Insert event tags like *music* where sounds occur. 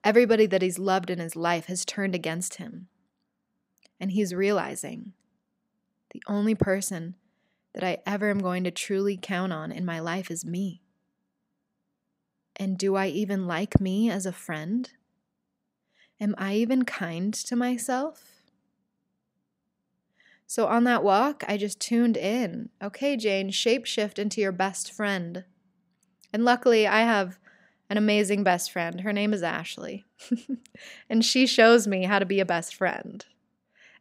Everybody that he's loved in his life has turned against him. And he's realizing, the only person that I ever am going to truly count on in my life is me and do i even like me as a friend? Am i even kind to myself? So on that walk, i just tuned in. Okay, Jane, shapeshift into your best friend. And luckily, i have an amazing best friend. Her name is Ashley. *laughs* and she shows me how to be a best friend.